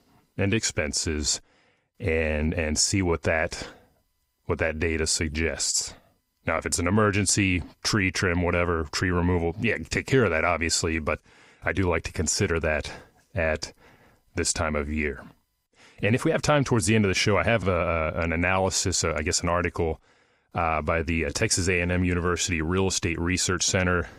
and expenses and and see what that what that data suggests now if it's an emergency tree trim whatever tree removal yeah take care of that obviously but I do like to consider that at this time of year and if we have time towards the end of the show i have a, a, an analysis i guess an article uh, by the uh, texas a&m university real estate research center